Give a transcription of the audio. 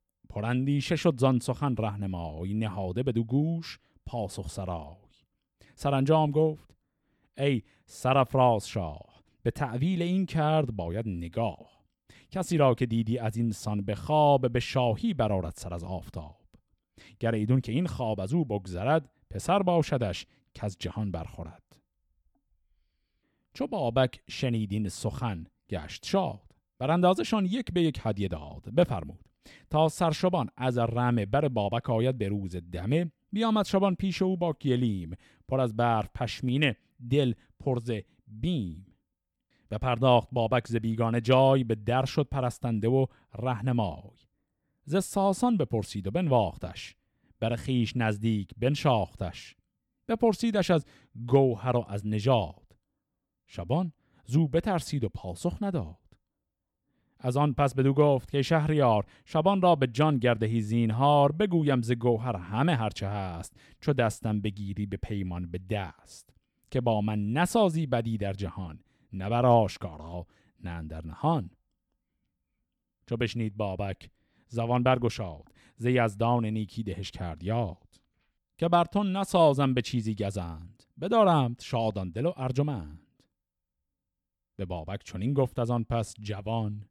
پرندی شد زان سخن رهنمای نهاده به دو گوش پاسخ سرای سرانجام گفت ای سرف راز شاه به تعویل این کرد باید نگاه کسی را که دیدی از اینسان به خواب به شاهی برارد سر از آفتاب گر ایدون که این خواب از او بگذرد پسر باشدش که از جهان برخورد چو بابک شنیدین سخن گشت شاد بر اندازشان یک به یک هدیه داد بفرمود تا سرشبان از رمه بر بابک آید به روز دمه بیامد شبان پیش او با گلیم پر از برف پشمینه دل پرزه بیم به پرداخت بابک ز بیگانه جای به در شد پرستنده و رهنمای ز ساسان بپرسید و بنواختش بر خیش نزدیک بنشاختش بپرسیدش از گوهر و از نژاد شبان زو بترسید و پاسخ نداد از آن پس به دو گفت که شهریار شبان را به جان گردهی زینهار بگویم ز زی گوهر همه هرچه هست چو دستم بگیری به پیمان به دست که با من نسازی بدی در جهان بر آشکارا نه در نهان چو بشنید بابک زوان برگشاد زی از دان نیکی دهش کرد یاد که بر تو نسازم به چیزی گزند بدارم شادان دل و ارجمند به بابک چنین گفت از آن پس جوان